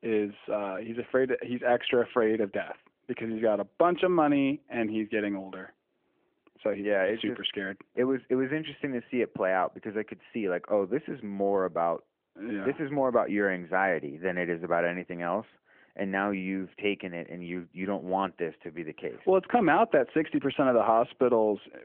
is uh he's afraid he's extra afraid of death because he's got a bunch of money and he's getting older, so he's yeah, like super it just, scared. It was it was interesting to see it play out because I could see like, oh, this is more about yeah. this is more about your anxiety than it is about anything else. And now you've taken it and you you don't want this to be the case. Well, it's come out that sixty percent of the hospitals